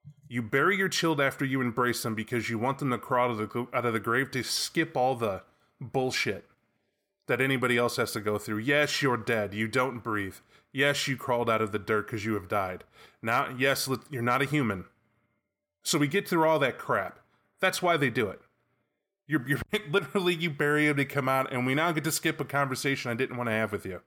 You bury your child after you embrace them because you want them to crawl out of the grave to skip all the bullshit that anybody else has to go through. Yes, you're dead. You don't breathe. Yes, you crawled out of the dirt because you have died. Now, yes, let, you're not a human. So we get through all that crap. That's why they do it. You're, you're Literally, you bury him to come out, and we now get to skip a conversation I didn't want to have with you.